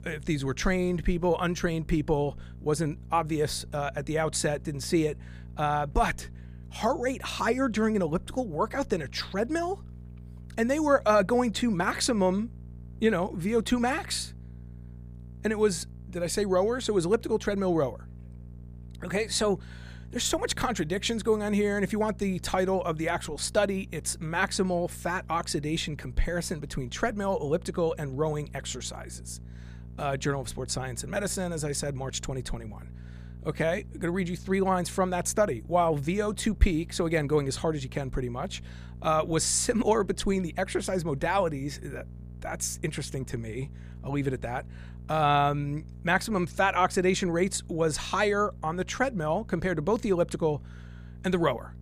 if these were trained people, untrained people. Wasn't obvious uh, at the outset. Didn't see it. Uh, but heart rate higher during an elliptical workout than a treadmill. And they were uh, going to maximum, you know, VO2 max. And it was, did I say rower? So it was elliptical treadmill rower. Okay. So. There's so much contradictions going on here, and if you want the title of the actual study, it's maximal fat oxidation comparison between treadmill, elliptical, and rowing exercises. Uh, Journal of Sports Science and Medicine, as I said, March 2021. Okay, I'm gonna read you three lines from that study. While VO2 peak, so again, going as hard as you can, pretty much, uh, was similar between the exercise modalities. That's interesting to me. I'll leave it at that. Um Maximum fat oxidation rates was higher on the treadmill compared to both the elliptical and the rower.